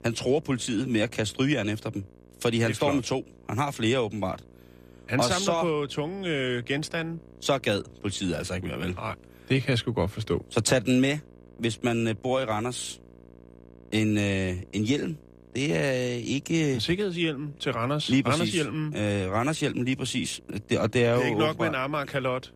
han tror politiet med at kaste strygejern efter dem. Fordi han står klart. med to. Han har flere, åbenbart. Han og samler så, på tunge øh, genstande. Så gad politiet altså ikke mere, vel? det kan jeg sgu godt forstå. Så tag den med, hvis man bor i Randers. En, øh, en hjelm. Det er ikke... Uh... Sikkerhedshjelm til Randers. Lige præcis. Randers hjelmen øh, lige præcis. Det, og det, er, det er jo, ikke nok med en armere